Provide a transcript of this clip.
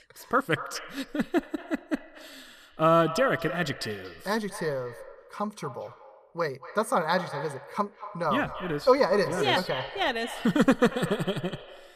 it's perfect. uh, Derek an adjective. Adjective, comfortable. Wait, that's not an adjective is it? Come no. Yeah, it is. Oh yeah, it is. Yeah, it yeah. is. Okay. Yeah, it is.